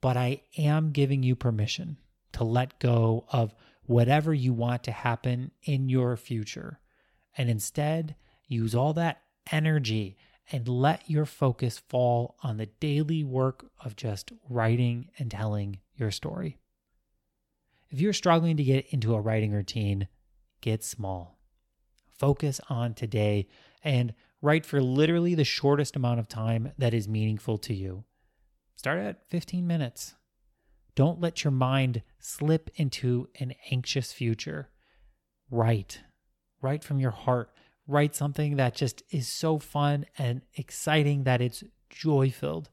but I am giving you permission to let go of whatever you want to happen in your future and instead use all that energy and let your focus fall on the daily work of just writing and telling your story. If you're struggling to get into a writing routine, get small. Focus on today and write for literally the shortest amount of time that is meaningful to you. Start at 15 minutes. Don't let your mind slip into an anxious future. Write. Write from your heart. Write something that just is so fun and exciting that it's joy filled.